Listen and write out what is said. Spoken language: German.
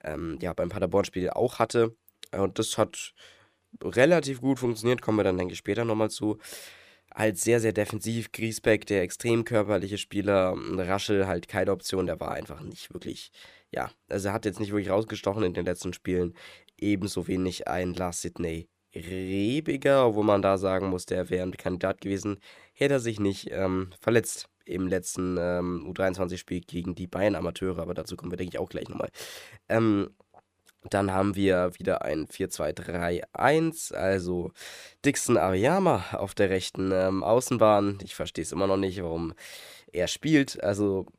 ja, beim Paderborn-Spiel auch hatte. Und das hat relativ gut funktioniert, kommen wir dann, denke ich, später nochmal zu. Halt sehr, sehr defensiv. Griesbeck, der extrem körperliche Spieler, ähm, Raschel, halt keine Option, der war einfach nicht wirklich. Ja, also er hat jetzt nicht wirklich rausgestochen in den letzten Spielen, ebenso wenig ein Lars Sidney. Rebiger, obwohl man da sagen muss, der wäre ein Kandidat gewesen, hätte er sich nicht ähm, verletzt im letzten ähm, U23-Spiel gegen die Bayern-Amateure, aber dazu kommen wir, denke ich, auch gleich nochmal. Ähm, dann haben wir wieder ein 4-2-3-1, also Dixon Ariama auf der rechten ähm, Außenbahn. Ich verstehe es immer noch nicht, warum er spielt. Also,